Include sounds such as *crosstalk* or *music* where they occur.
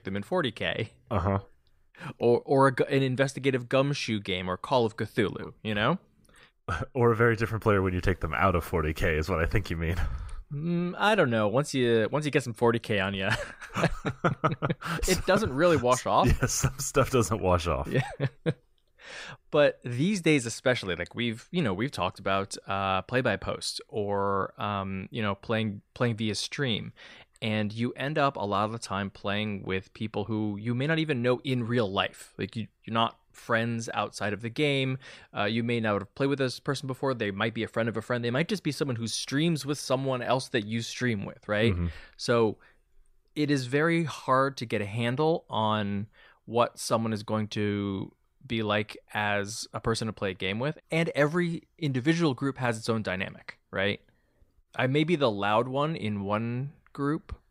them in 40K. Uh huh. Or or a, an investigative gumshoe game or Call of Cthulhu. You know. Or a very different player when you take them out of 40K is what I think you mean. Mm, I don't know. Once you once you get some 40K on you, *laughs* it doesn't really wash off. Yeah. Some stuff doesn't wash off. Yeah. *laughs* but these days especially like we've you know we've talked about uh play by post or um you know playing playing via stream and you end up a lot of the time playing with people who you may not even know in real life like you, you're not friends outside of the game uh you may not have played with this person before they might be a friend of a friend they might just be someone who streams with someone else that you stream with right mm-hmm. so it is very hard to get a handle on what someone is going to be like as a person to play a game with, and every individual group has its own dynamic, right? I may be the loud one in one group